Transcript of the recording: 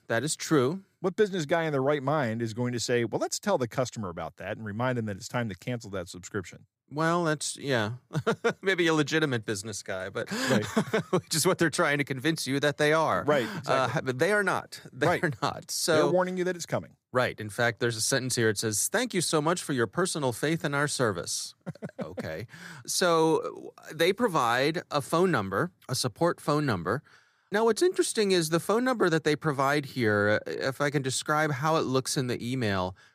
that is true what business guy in their right mind is going to say, "Well, let's tell the customer about that and remind them that it's time to cancel that subscription"? Well, that's yeah, maybe a legitimate business guy, but which is what they're trying to convince you that they are, right? Exactly. Uh, but they are not. They right. are not. So they're warning you that it's coming. Right. In fact, there's a sentence here. that says, "Thank you so much for your personal faith in our service." okay. So they provide a phone number, a support phone number. Now what's interesting is the phone number that they provide here, if I can describe how it looks in the email,